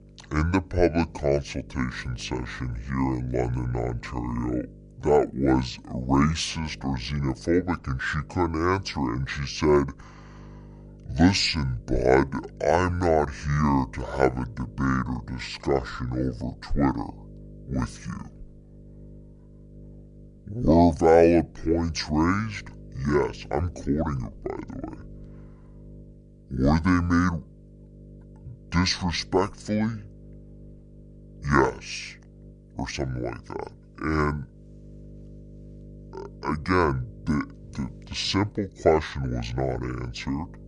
In the public consultation session here in London, Ontario, that was racist or xenophobic, and she couldn't answer it. And she said, "Listen, bud, I'm not here to have a debate or discussion over Twitter with you. Were valid points raised? Yes. I'm quoting her, by the way. Were they made disrespectfully? Yes, or something like that. And again, the the, the simple question was not answered.